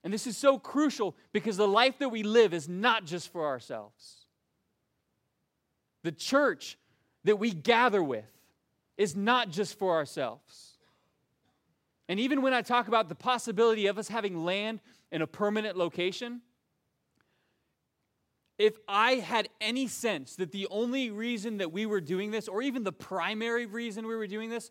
and this is so crucial because the life that we live is not just for ourselves the church that we gather with is not just for ourselves and even when i talk about the possibility of us having land in a permanent location if I had any sense that the only reason that we were doing this, or even the primary reason we were doing this,